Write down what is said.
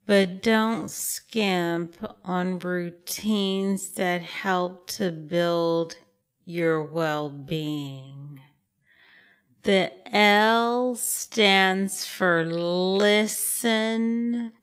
but don't skimp on routines that help to build your well being. The L stands for listen